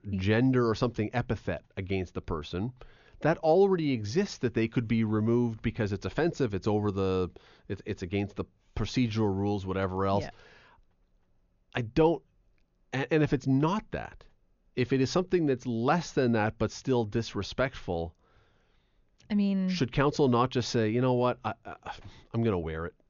gender or something epithet against the person that already exists that they could be removed because it's offensive it's over the it, it's against the procedural rules, whatever else yeah. I don't and, and if it's not that, if it is something that's less than that but still disrespectful, I mean should counsel not just say you know what I, I, I'm gonna wear it.